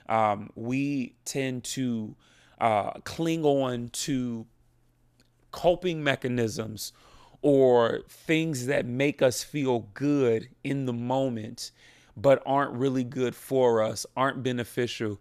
um, we tend to uh, cling on to coping mechanisms or things that make us feel good in the moment, but aren't really good for us, aren't beneficial,